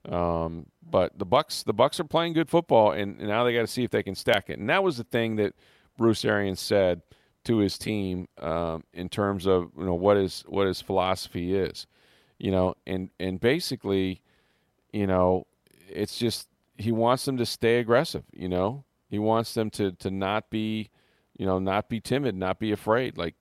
um, but the Bucks the Bucks are playing good football, and, and now they got to see if they can stack it. And that was the thing that Bruce Arians said to his team um, in terms of you know what, is, what his philosophy is, you know, and and basically, you know, it's just he wants them to stay aggressive, you know, he wants them to to not be you know not be timid not be afraid like